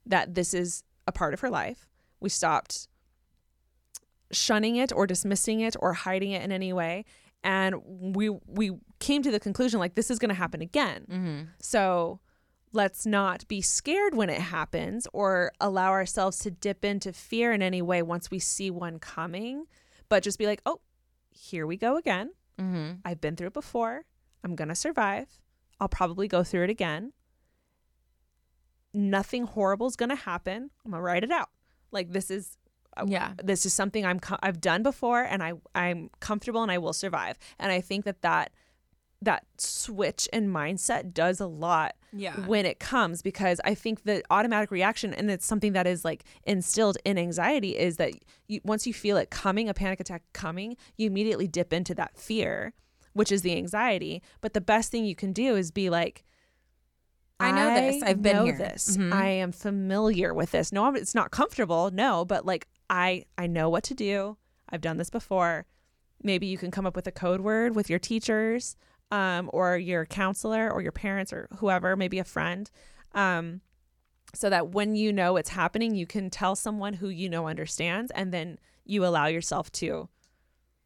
that this is a part of her life we stopped shunning it or dismissing it or hiding it in any way and we we came to the conclusion like this is going to happen again mm-hmm. so let's not be scared when it happens or allow ourselves to dip into fear in any way once we see one coming but just be like, oh, here we go again. Mm-hmm. I've been through it before. I'm gonna survive. I'll probably go through it again. Nothing horrible is gonna happen. I'm gonna write it out. Like this is, yeah. uh, this is something I'm I've done before, and I I'm comfortable, and I will survive. And I think that that that switch in mindset does a lot yeah. when it comes because i think the automatic reaction and it's something that is like instilled in anxiety is that you, once you feel it coming a panic attack coming you immediately dip into that fear which is the anxiety but the best thing you can do is be like i, I know this i've been here this mm-hmm. i am familiar with this no it's not comfortable no but like i i know what to do i've done this before maybe you can come up with a code word with your teachers um, or your counselor, or your parents, or whoever, maybe a friend, um, so that when you know it's happening, you can tell someone who you know understands, and then you allow yourself to